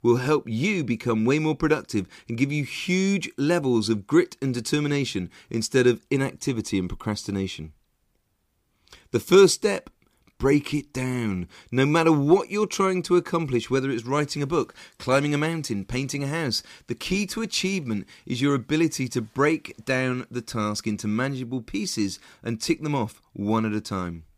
will help you become way more productive and give you huge levels of grit and determination instead of inactivity and procrastination. The first step Break it down. No matter what you're trying to accomplish, whether it's writing a book, climbing a mountain, painting a house, the key to achievement is your ability to break down the task into manageable pieces and tick them off one at a time.